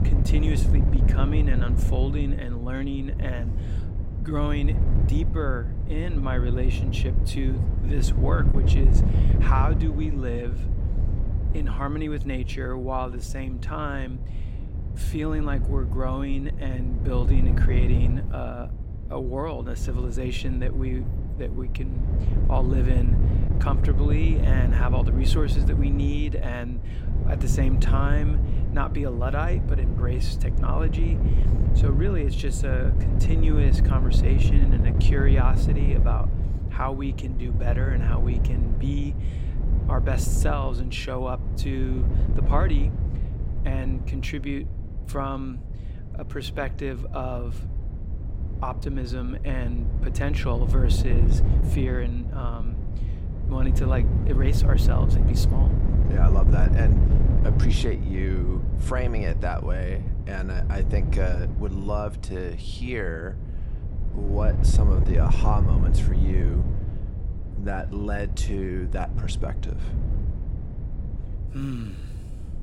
continuously becoming and unfolding and learning and growing deeper in my relationship to th- this work which is how do we live in harmony with nature while at the same time feeling like we're growing and building and creating a a world a civilization that we that we can all live in comfortably and have all the resources that we need and at the same time not be a luddite but embrace technology so really it's just a continuous conversation and a curiosity about how we can do better and how we can be our best selves and show up to the party and contribute from a perspective of optimism and potential versus fear and um, wanting to like erase ourselves and be small mm-hmm. yeah i love that and appreciate you framing it that way and i, I think uh, would love to hear what some of the aha moments for you that led to that perspective hmm.